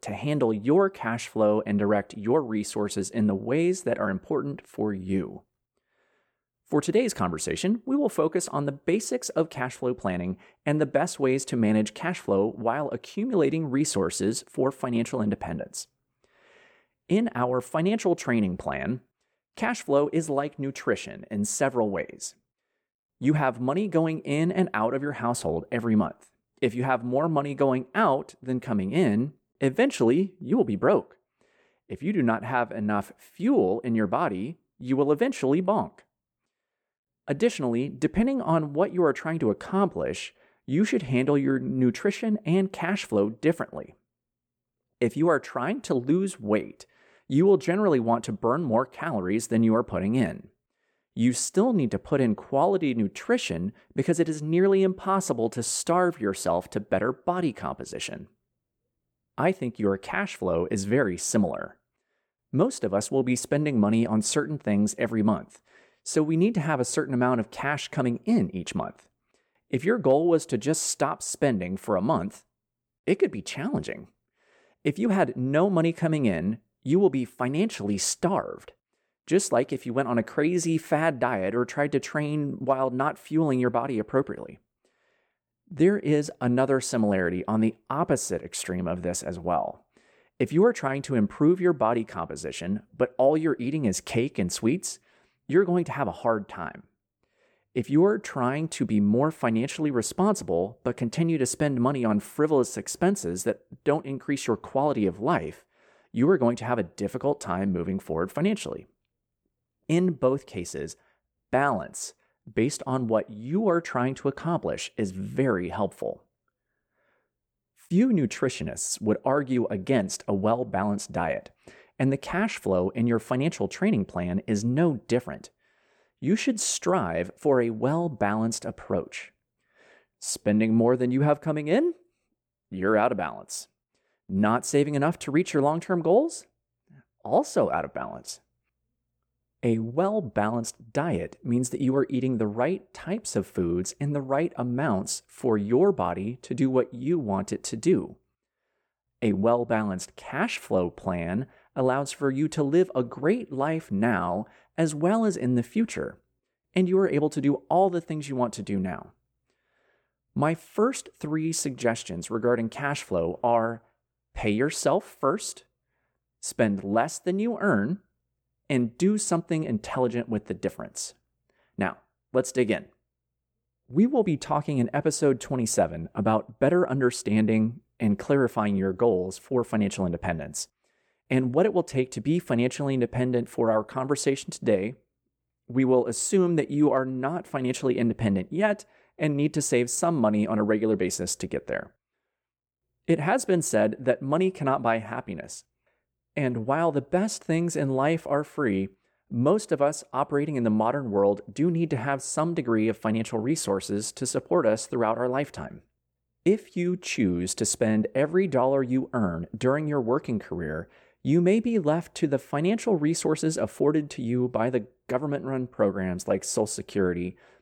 to handle your cash flow and direct your resources in the ways that are important for you. For today's conversation, we will focus on the basics of cash flow planning and the best ways to manage cash flow while accumulating resources for financial independence. In our financial training plan, cash flow is like nutrition in several ways. You have money going in and out of your household every month. If you have more money going out than coming in, eventually you will be broke. If you do not have enough fuel in your body, you will eventually bonk. Additionally, depending on what you are trying to accomplish, you should handle your nutrition and cash flow differently. If you are trying to lose weight, you will generally want to burn more calories than you are putting in. You still need to put in quality nutrition because it is nearly impossible to starve yourself to better body composition. I think your cash flow is very similar. Most of us will be spending money on certain things every month, so we need to have a certain amount of cash coming in each month. If your goal was to just stop spending for a month, it could be challenging. If you had no money coming in, you will be financially starved, just like if you went on a crazy fad diet or tried to train while not fueling your body appropriately. There is another similarity on the opposite extreme of this as well. If you are trying to improve your body composition, but all you're eating is cake and sweets, you're going to have a hard time. If you are trying to be more financially responsible, but continue to spend money on frivolous expenses that don't increase your quality of life, you are going to have a difficult time moving forward financially. In both cases, balance based on what you are trying to accomplish is very helpful. Few nutritionists would argue against a well balanced diet, and the cash flow in your financial training plan is no different. You should strive for a well balanced approach. Spending more than you have coming in? You're out of balance. Not saving enough to reach your long term goals? Also, out of balance. A well balanced diet means that you are eating the right types of foods in the right amounts for your body to do what you want it to do. A well balanced cash flow plan allows for you to live a great life now as well as in the future, and you are able to do all the things you want to do now. My first three suggestions regarding cash flow are. Pay yourself first, spend less than you earn, and do something intelligent with the difference. Now, let's dig in. We will be talking in episode 27 about better understanding and clarifying your goals for financial independence and what it will take to be financially independent for our conversation today. We will assume that you are not financially independent yet and need to save some money on a regular basis to get there. It has been said that money cannot buy happiness. And while the best things in life are free, most of us operating in the modern world do need to have some degree of financial resources to support us throughout our lifetime. If you choose to spend every dollar you earn during your working career, you may be left to the financial resources afforded to you by the government run programs like Social Security